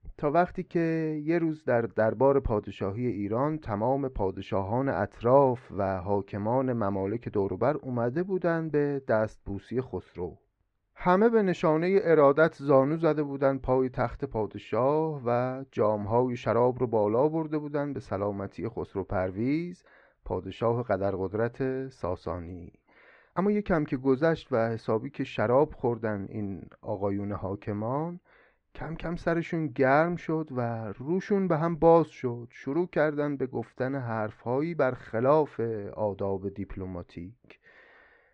تا وقتی که یه روز در دربار پادشاهی ایران تمام پادشاهان اطراف و حاکمان ممالک دوربر اومده بودند به دست بوسی خسرو همه به نشانه ارادت زانو زده بودند پای تخت پادشاه و جامهای شراب رو بالا برده بودند به سلامتی خسرو پرویز پادشاه قدر قدرت ساسانی اما یک کم که گذشت و حسابی که شراب خوردن این آقایون حاکمان کم کم سرشون گرم شد و روشون به هم باز شد شروع کردن به گفتن حرفهایی برخلاف آداب